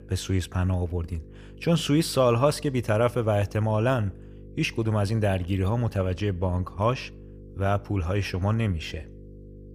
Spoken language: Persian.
به سوئیس پناه آوردین چون سوئیس سالهاست که بیطرف و احتمالا هیچ کدوم از این درگیری ها متوجه بانک هاش و پول های شما نمیشه